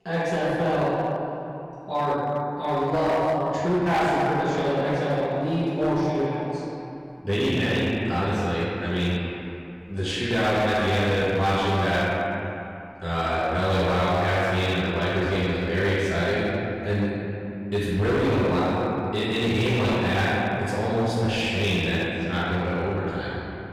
XFL, our our love, our true passion for this show, the XFL needs more shootouts they need any honestly i mean the shootout at the end of watching that uh, la wildcats game and the vipers game was very exciting and it's really a lot it, in a game like that it's almost a shame that it does not go to overtime